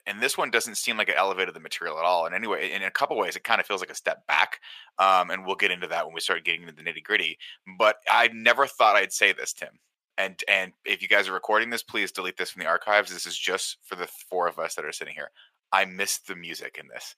and this one doesn't seem like it elevated the material at all and anyway in a couple ways it kind of feels like a step back um, and we'll get into that when we start getting into the nitty gritty but i never thought i'd say this tim and and if you guys are recording this, please delete this from the archives. This is just for the four of us that are sitting here. I missed the music in this